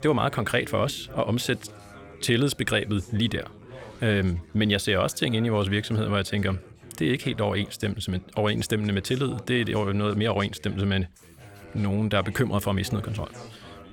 Det var meget konkret for os at omsætte tillidsbegrebet lige der. Øhm, men jeg ser også ting ind i vores virksomhed, hvor jeg tænker, det er ikke helt overensstemmende med tillid. Det er noget mere overensstemmelse med nogen, der er bekymret for at miste noget kontrol.